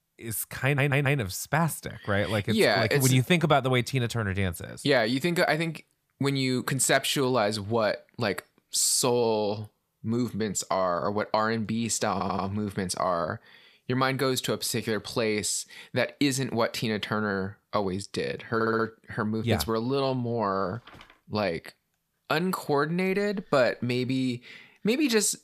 is kind of spastic, right? Like it's, yeah, like it's, when you think about the way Tina Turner dances, yeah. You think I think when you conceptualize what like. Soul movements are, or what R and B style movements are, your mind goes to a particular place that isn't what Tina Turner always did. Her her movements yeah. were a little more like uncoordinated, but maybe maybe just